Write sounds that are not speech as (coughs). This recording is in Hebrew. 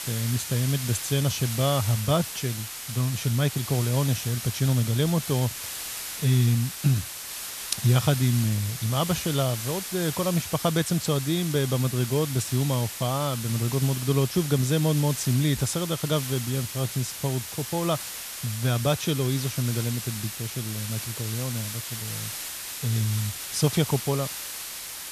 מסתיימת בסצנה שבה הבת של, דון, של מייקל קורליונה, שאל פצ'ינו מגלם אותו, (coughs) יחד עם, עם אבא שלה, ועוד כל המשפחה בעצם צועדים במדרגות, בסיום ההופעה, במדרגות מאוד גדולות. שוב, גם זה מאוד מאוד סמלי. את הסרט, דרך אגב, ביים פרצינס פורוד קופולה, והבת שלו היא זו שמגלמת את ביתו של מייקל קורליונה, הבת שלו אה, אה, סופיה קופולה.